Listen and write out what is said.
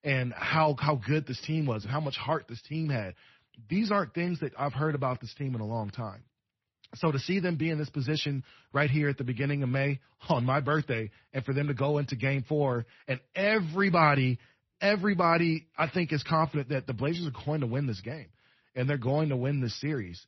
and how how good this team was and how much heart this team had. These aren't things that I've heard about this team in a long time. So to see them be in this position right here at the beginning of May on my birthday and for them to go into game four and everybody, everybody I think is confident that the Blazers are going to win this game. And they're going to win this series